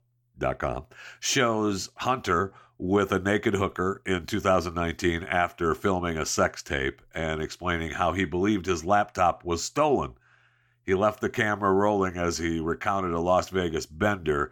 shows hunter with a naked hooker in 2019 after filming a sex tape and explaining how he believed his laptop was stolen he left the camera rolling as he recounted a las vegas bender